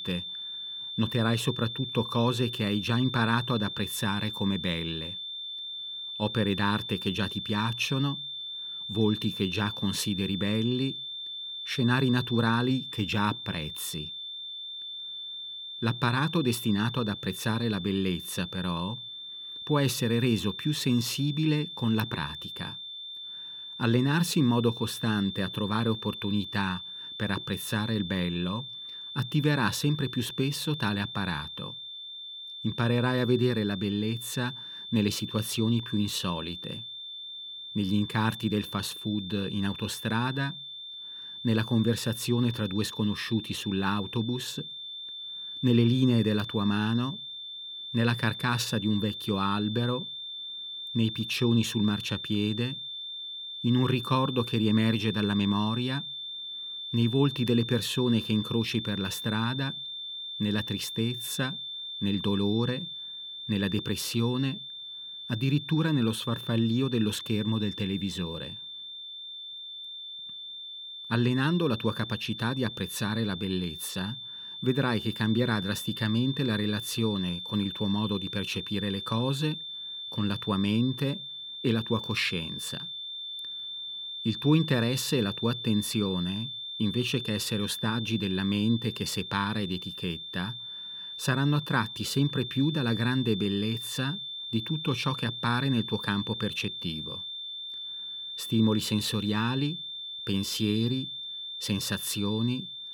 noterai soprattutto cose che hai già imparato ad apprezzare come belle, opere d'arte che già ti piacciono, volti che già consideri belli, scenari naturali che già apprezzi. L'apparato destinato ad apprezzare la bellezza, però, può essere reso più sensibile con la pratica. Allenarsi in modo costante a trovare opportunità per apprezzare il bello attiverà sempre più spesso tale apparato. Imparerai a vedere la bellezza nelle situazioni più insolite, negli incarti del fast food in autostrada, nella conversazione tra due sconosciuti sull'autobus, nelle linee della tua mano, nella carcassa di un vecchio albero, nei piccioni sul marciapiede, in un ricordo che riemerge dalla memoria, nei volti delle persone che incroci per la strada, nella tristezza, nel dolore, nella depressione, addirittura nello sfarfallio dello schermo del televisore. Allenando la tua capacità di apprezzare la bellezza, vedrai che cambierà drasticamente la relazione con il tuo modo di percepire le cose, con la tua mente e la tua coscienza. Il tuo interesse e la tua attenzione, invece che essere ostaggi della mente che separa ed etichetta, saranno attratti sempre più dalla grande bellezza di tutto ciò che appare nel tuo campo percettivo. Stimoli sensoriali pensieri, sensazioni